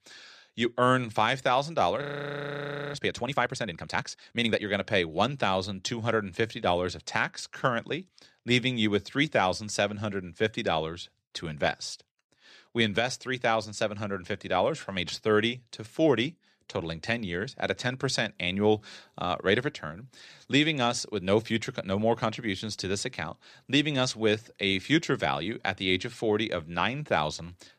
You earn $5,000, pay a 25% income tax, meaning that you're going to pay $1,250 of tax currently, leaving you with $3,750 to invest we invest $3750 from age 30 to 40 totaling 10 years at a 10% annual uh, rate of return leaving us with no future no more contributions to this account leaving us with a future value at the age of 40 of